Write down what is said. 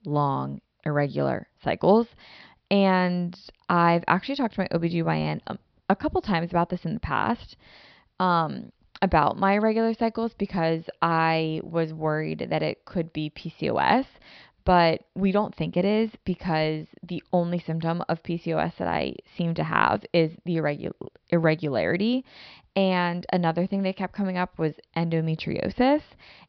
long irregular cycles. And I've actually talked to my OBGYN a, a couple times about this in the past um, about my irregular cycles because I was worried that it could be PCOS but we don't think it is because the only symptom of PCOS that I seem to have is the irregular, irregularity and another thing that kept coming up was endometriosis